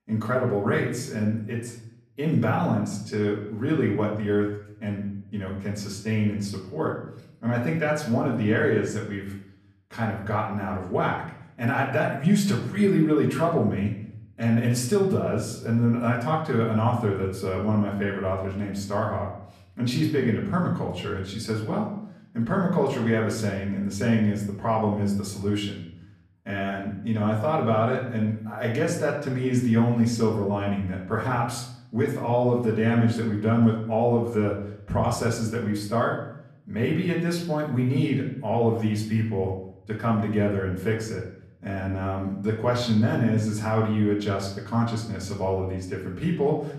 incredible rates. And it's Imbalance to really what the earth and you know can sustain and support. And I think that's one of the areas that we've kind of gotten out of whack. And I, that used to really, really trouble me and and it still does. And then I talked to an author that's uh, one of my favorite authors named Starhawk, and she's big into permaculture. And she says, well, in permaculture, we have a saying, and the saying is the problem is the solution. And you know, I thought about it. And I guess that to me, is the only silver lining that perhaps, with all of the damage that we've done with all of the processes that we've start, maybe at this point we need all of these people to come together and fix it. And um, the question then is, is how do you adjust the consciousness of all of these different people?